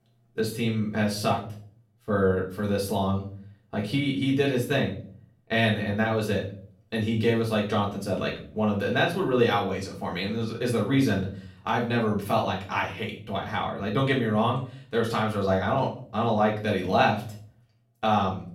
this team has sucked for, for this long. Like, he, he did his thing and, and that was it. And he gave us, like Jonathan said, like one of the, and that's what really outweighs it for me. And this is the reason I've never felt like I hate Dwight Howard. Like, don't get me wrong. There was times where I was like, I don't, I don't like that he left. Um,